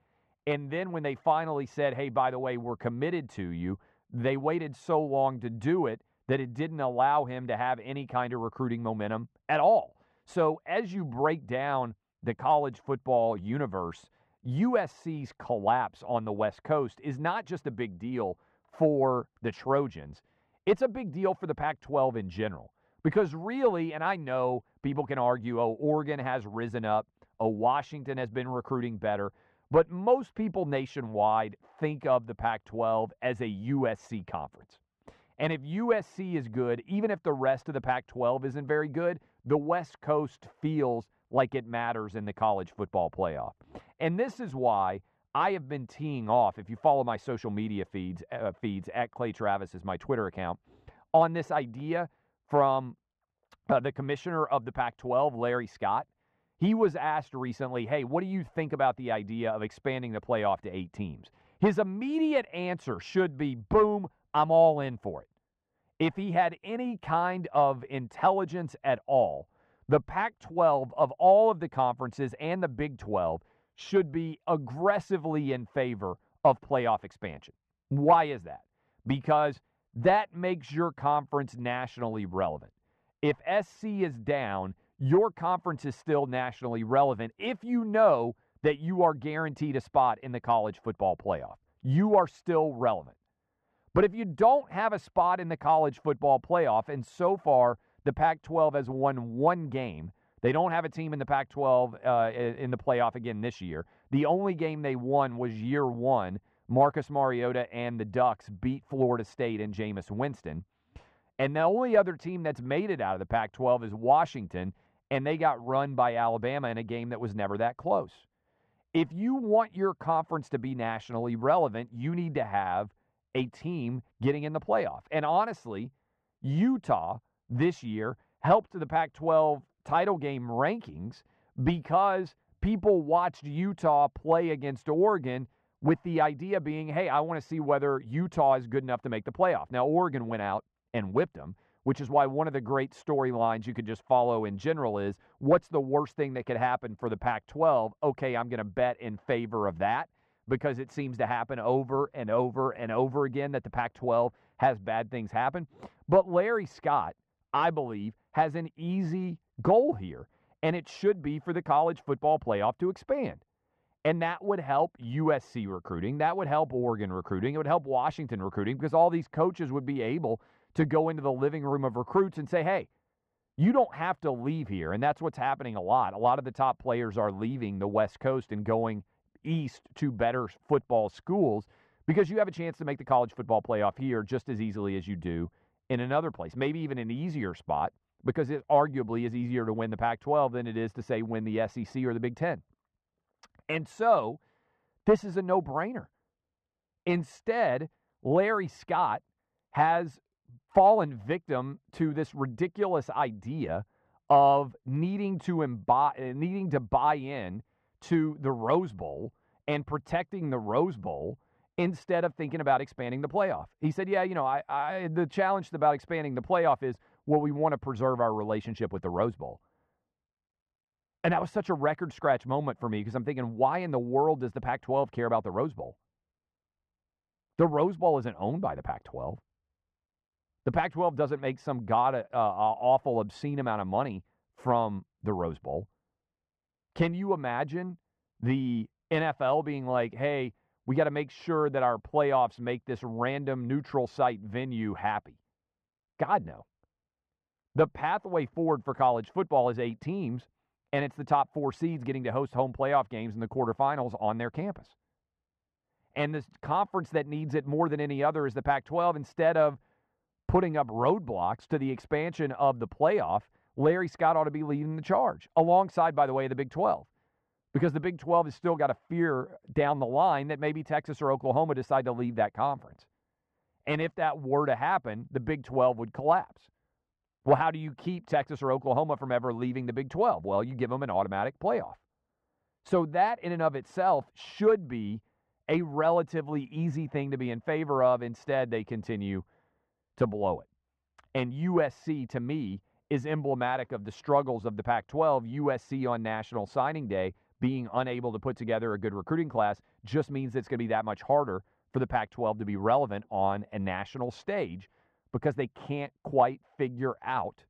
And then when they finally said, hey, by the way, we're committed to you, they waited so long to do it. That it didn't allow him to have any kind of recruiting momentum at all. So, as you break down the college football universe, USC's collapse on the West Coast is not just a big deal for the Trojans, it's a big deal for the Pac 12 in general. Because, really, and I know people can argue, oh, Oregon has risen up, oh, Washington has been recruiting better, but most people nationwide think of the Pac 12 as a USC conference. And if USC is good, even if the rest of the Pac-12 isn't very good, the West Coast feels like it matters in the college football playoff. And this is why I have been teeing off. If you follow my social media feeds, uh, feeds at Clay Travis is my Twitter account on this idea from uh, the commissioner of the Pac-12, Larry Scott. He was asked recently, "Hey, what do you think about the idea of expanding the playoff to eight teams?" His immediate answer should be, "Boom." I'm all in for it. If he had any kind of intelligence at all, the Pac 12 of all of the conferences and the Big 12 should be aggressively in favor of playoff expansion. Why is that? Because that makes your conference nationally relevant. If SC is down, your conference is still nationally relevant if you know that you are guaranteed a spot in the college football playoff. You are still relevant. But if you don't have a spot in the college football playoff, and so far the Pac 12 has won one game, they don't have a team in the Pac 12 uh, in the playoff again this year. The only game they won was year one Marcus Mariota and the Ducks beat Florida State and Jameis Winston. And the only other team that's made it out of the Pac 12 is Washington, and they got run by Alabama in a game that was never that close. If you want your conference to be nationally relevant, you need to have. A team getting in the playoff. And honestly, Utah this year helped the Pac 12 title game rankings because people watched Utah play against Oregon with the idea being, hey, I want to see whether Utah is good enough to make the playoff. Now, Oregon went out and whipped them, which is why one of the great storylines you could just follow in general is what's the worst thing that could happen for the Pac 12? Okay, I'm going to bet in favor of that. Because it seems to happen over and over and over again that the Pac 12 has bad things happen. But Larry Scott, I believe, has an easy goal here, and it should be for the college football playoff to expand. And that would help USC recruiting. That would help Oregon recruiting. It would help Washington recruiting because all these coaches would be able to go into the living room of recruits and say, hey, you don't have to leave here. And that's what's happening a lot. A lot of the top players are leaving the West Coast and going. East to better football schools because you have a chance to make the college football playoff here just as easily as you do in another place, maybe even an easier spot because it arguably is easier to win the Pac-12 than it is to say win the SEC or the Big Ten. And so, this is a no-brainer. Instead, Larry Scott has fallen victim to this ridiculous idea of needing to buy, needing to buy in to the rose bowl and protecting the rose bowl instead of thinking about expanding the playoff he said yeah you know I, I, the challenge about expanding the playoff is what well, we want to preserve our relationship with the rose bowl and that was such a record scratch moment for me because i'm thinking why in the world does the pac 12 care about the rose bowl the rose bowl isn't owned by the pac 12 the pac 12 doesn't make some god-awful uh, obscene amount of money from the rose bowl can you imagine the NFL being like, hey, we got to make sure that our playoffs make this random neutral site venue happy? God, no. The pathway forward for college football is eight teams, and it's the top four seeds getting to host home playoff games in the quarterfinals on their campus. And this conference that needs it more than any other is the Pac 12. Instead of putting up roadblocks to the expansion of the playoff, Larry Scott ought to be leading the charge alongside, by the way, the Big 12, because the Big 12 has still got a fear down the line that maybe Texas or Oklahoma decide to leave that conference. And if that were to happen, the Big 12 would collapse. Well, how do you keep Texas or Oklahoma from ever leaving the Big 12? Well, you give them an automatic playoff. So that, in and of itself, should be a relatively easy thing to be in favor of. Instead, they continue to blow it. And USC, to me, is emblematic of the struggles of the Pac 12 USC on national signing day. Being unable to put together a good recruiting class just means it's going to be that much harder for the Pac 12 to be relevant on a national stage because they can't quite figure out